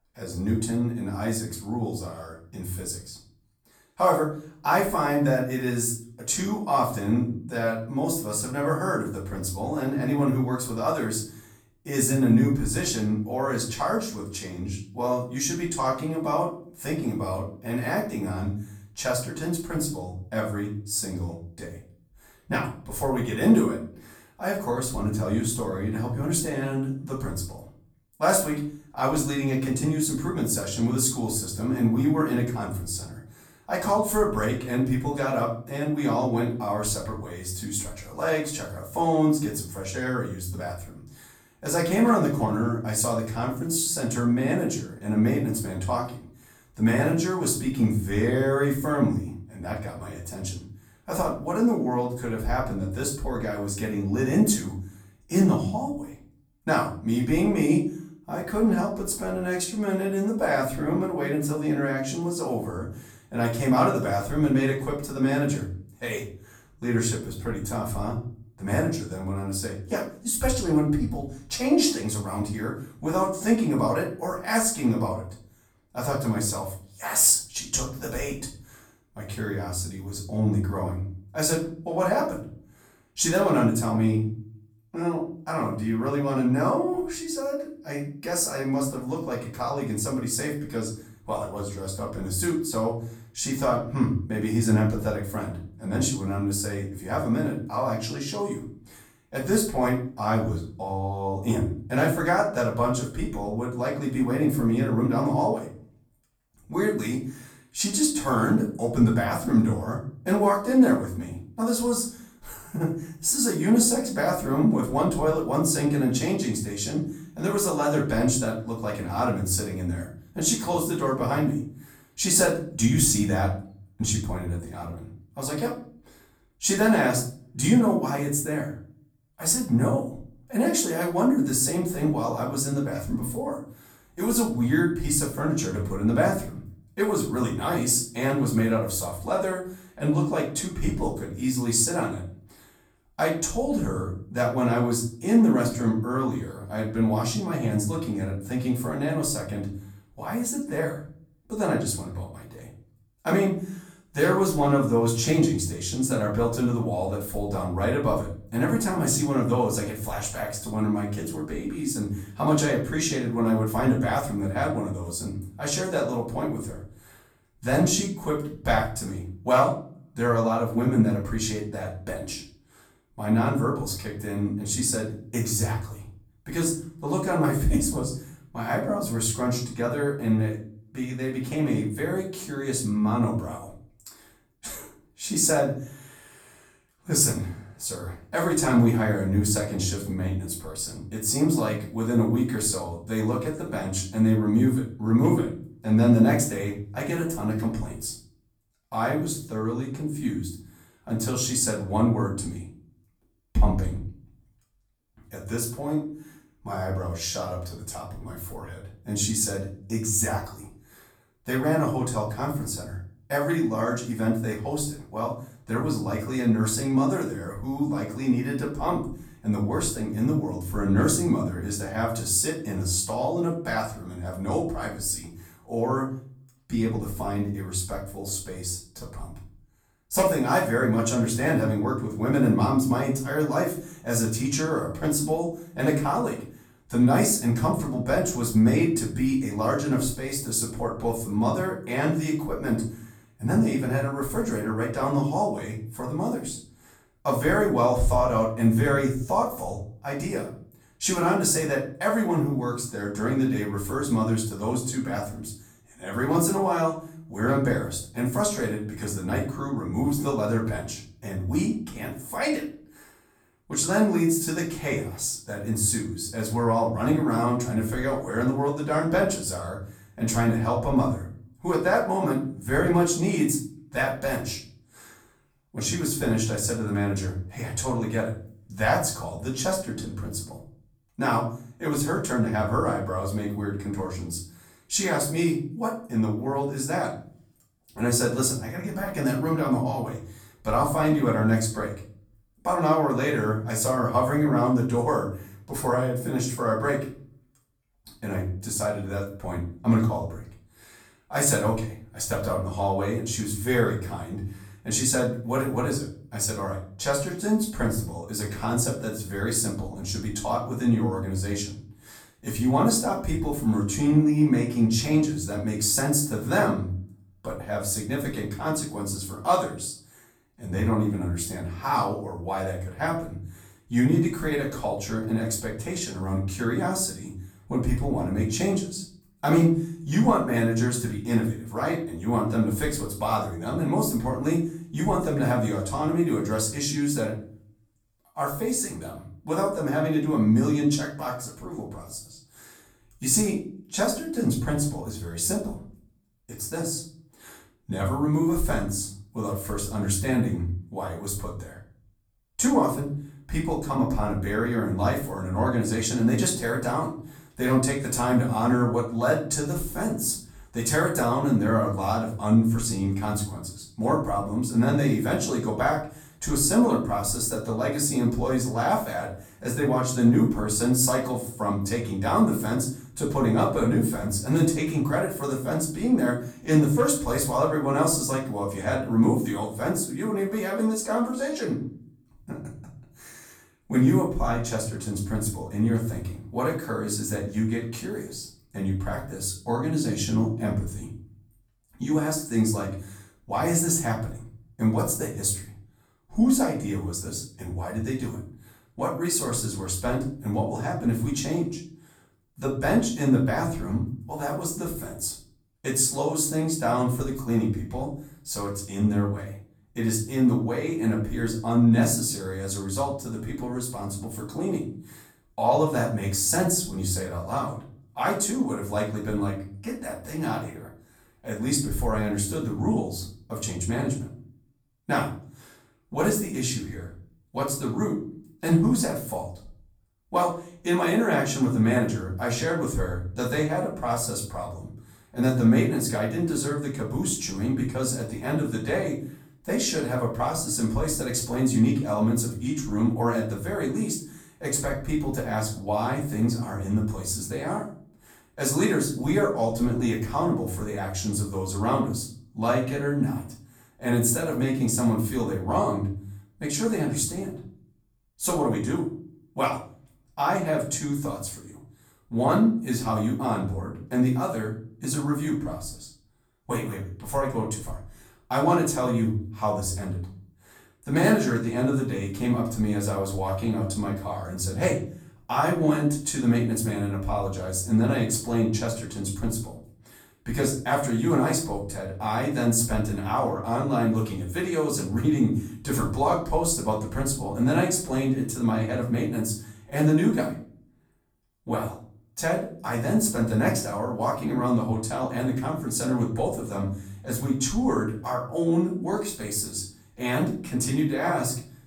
as Newton and Isaac's rules are in physics. However, I find that it is too often that most of us have never heard of the principle, and anyone who works with others is in a new position or is charged with change, well, you should be talking about, thinking about, and acting on Chesterton's principle every single day. Now, before we get into it, I, of course, want to tell you a story to help you understand the principle. Last week, I was leading a continuous improvement session with a school system and we were in a conference center. I called for a break and people got up and we all went our separate ways to stretch our legs, check our phones, get some fresh air, or use the bathroom. As I came around the corner, I saw the conference center manager and a maintenance man talking. The manager was speaking very firmly and that got my attention. I thought, what in the world could have happened that this poor guy was getting lit into in the hallway? Now, me being me, I couldn't help but spend an extra minute in the bathroom and wait until the interaction was over. And I came out of the bathroom and made a quip to the manager. Hey, leadership is pretty tough, huh? The manager then went on to say, Yeah, especially when people change things around here without thinking about it or asking about it. I thought to myself, Yes, she took the bait. My curiosity was only growing. I said, Well, what happened? She then went on to tell me, Well, I don't know, do you really want to know? she said. I guess I must have looked like a colleague in somebody safe because, well, I was dressed up in a suit, so she thought, hmm, maybe he's an empathetic friend. And then she went on to say, if you have a minute, I'll actually show you. At this point, I was all in. And I forgot that a bunch of people would likely be waiting for me in a room down the hallway. Weirdly, she just turned, opened the bathroom door, and walked in there with me. Now this was this is a unisex bathroom with one toilet, one sink and a changing station, and there was a leather bench that looked like an ottoman sitting in there. And she closed the door behind me. She said, "Do you see that?" and she pointed at the ottoman. I was like, "Yep." She then asked, "Do you know why it's there?" I said, "No." And actually, I wondered the same thing while I was in the bathroom before. It was a weird piece of furniture to put in the bathroom it was really nice and was made out of soft leather and looked like two people could easily sit on it i told her that when i was in the restroom earlier i had been washing my hands looking at it thinking for a nanosecond why is it there but then i just went about my day i mean there was one of those changing stations that are built into the wall that fold down right above it. And every time I see one of those, I get flashbacks to when my kids were babies and how much I appreciated when I would find a bathroom that had one of those. And I shared that little point with her. Then she quipped back to me, Well, there are a lot of women that appreciate that bench. My nonverbals kicked in and she said, Exactly. Because the look on my face was my eyebrows were scrunched together and it be, they became a very curious monobrow she said listen sir every time we hire a new second shift maintenance person it seems like within a week or so they look at the bench and they remove it remove it and then the next day i get a ton of complaints. i was thoroughly confused until she said one word to me pumping at this point my eyebrows shot up to the top of my forehead and she said exactly they ran a hotel conference center. Every large event they hosted, well, there was likely a nursing mother there who likely needed to pump, and the worst thing in the world for a nursing mother is to have to sit in a stall in a bathroom and have no privacy or be able to find a respectful space to pump. Something I very much understand having worked with women and moms my entire life as a teacher or a principal and a colleague. The nice and comfortable bench was made to be a large enough space to support both the mother and the equipment. And then they even had a refrigerator right down the hallway for the mothers. A very well thought out and very thoughtful idea. She went on to say that everyone who works there during the day refers mothers to those two bathrooms. And every once in a while, we're embarrassed and frustrated because the night crew removes the leather bench and we can't find it. Which then leads to the chaos that ensues as we're all running around trying to figure out where in the world the darn benches are and trying to help a mother. Who at that moment very much needs that bench. When she was finished, I said to the manager, Hey, I totally get it. That's called the Chesterton principle. Now, it was her turn to have her eyebrows make weird contortions. She asked me, What in the world is that? And I said, Listen, I got to get back in that room down the hallway, but I'll find you at our next break. About an hour later, I saw her hovering around the door before I had finished for our break. And I decided at that point, I'm going to call a break. I said, okay. I stepped out in the hallway and she was very kind. And she said, what, what is it? I said, all right. Chesterton's principle is a concept that's very simple and should be taught within your organization. If you want to stop people from routinely making changes that make sense to them but have significant consequences for others, and they don't even understand how or why that could happen, you need to create a culture and expectation around curiosity when people want to make changes. I mean, you want managers to be innovative, right? And you want them to fix what's bothering them. And most importantly, you want them to have the autonomy to address issues that are facing them without them having to do a million checkbox approval process. You see, Chesterton's principle is very simple it's this never remove a fence without first understanding why it was put there. Too often, People come upon a barrier in life or in an organization, and they just tear it down. They don't take the time to honor what led to the fence. They tear it down, and there are a lot of unforeseen consequences, more problems, and then they eventually go back to a similar process that the legacy employees laugh at as they watch the new person cycle from taking down the fence to putting up a new fence and then taking credit for the fence being there in the first place while everyone else is like, well, if you had removed the old fence, you wouldn't even be having this conversation. When you apply Chesterton's principle in your thinking, what occurs is that you get curious and you practice organizational empathy. You ask things like, why is this happening? And what's the history? Whose idea was this? And why did they do it? What resources were spent? And what will happen if we change? The bench in the bathroom well, that was the fence. It slows things down for the cleaning people, so it's in their way. It is in the way and appears unnecessary as a result to the people responsible for cleaning. All of that makes sense when you say it out loud. I too would have likely been like, get that thing out of here, at least before I understood the rules of change management. Now, what is the issue here? What's the root? And who's at fault? Well, in my interaction with the manager, I shared with her that they had a process problem and that the maintenance guy didn't deserve the caboose chewing because at the end of the day, they should have a process in place that explains unique elements of each room, or at the very least, expect people to ask why things are in the places they are. As leaders, we are ultimately accountable for the actions of those around us, like it or not. And instead of making someone feel they wronged, make sure they understand. So, what do we do? Well, I have two thoughts for you one is how you onboard, and the other is a review process. Wait, wait, wait, before I go too far. I want to tell you how this ended. The manager at the end of the day came up to me as I was walking out to my car and said, Hey, I went to the maintenance man and apologized, and then I explained Chesterton's principle. Because after you and I spoke, Ted, I then spent an hour online looking at videos and reading different blog posts about the principle, and then I explained it to my head of maintenance and the new guy. Well, Ted, I then spent the next hour walking around the hotel and the conference center with both of them as we toured our own workspaces and continued to ask,